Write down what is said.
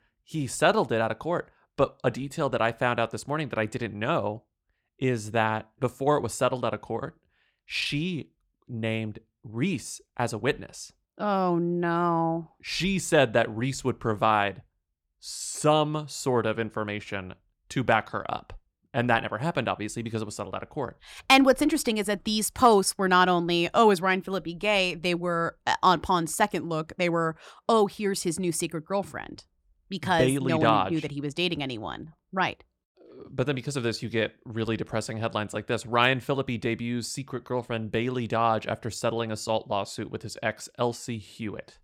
he settled it out of court. But a detail that I found out this morning that I didn't know is that before it was settled out of court, she named Reese as a witness. Oh no. She said that Reese would provide some sort of information to back her up. And that never happened, obviously, because it was settled out of court. And what's interesting is that these posts were not only, oh, is Ryan Phillippe gay? They were, on Pawn's second look, they were, oh, here's his new secret girlfriend. Because Bailey no Dodge. one knew that he was dating anyone. Right. But then, because of this, you get really depressing headlines like this: Ryan Phillippe debuts secret girlfriend Bailey Dodge after settling assault lawsuit with his ex, Elsie Hewitt.